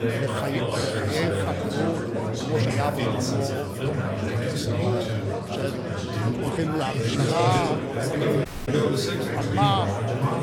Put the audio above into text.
לחיי, לחיי חקלאות כמו שהיה בזמנו של הציונות, של הולכים להכשרה ולפלמ"ח